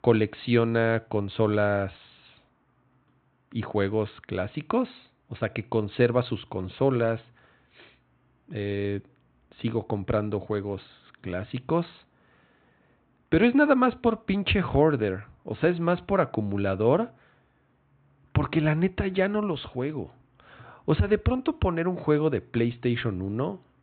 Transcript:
colecciona consolas y juegos clásicos? O sea, que conserva sus consolas. Eh, sigo comprando juegos clásicos. Pero es nada más por pinche hoarder. O sea, es más por acumulador. Porque la neta ya no los juego. O sea, de pronto poner un juego de PlayStation 1,